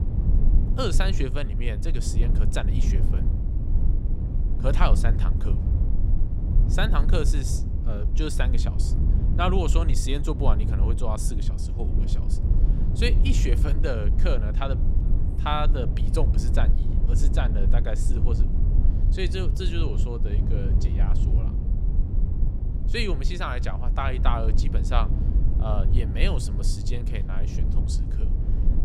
二三学分里面这个实验课占了一学分。可是它有三堂课，三堂课是呃，就是三个小时。那如果说你实验做不完，你可能会做到四个小时或五个小时。所以一学分的课呢，它的它的比重不是占一，而是占了大概四或是五。所以这这就是我说的一个解压缩啦。所以,以我们细上来讲的话，大一、大二基本上呃也没有什么时间可以拿来选通识课。